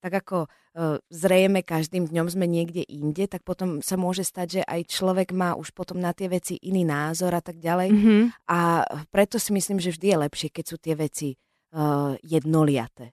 tak ako uh, zrejeme každým dňom sme niekde inde, tak potom sa môže stať, že aj človek má už potom na tie veci iný názor a tak ďalej. Mm-hmm. A preto si myslím, že vždy je lepšie, keď sú tie veci uh, jednoliate.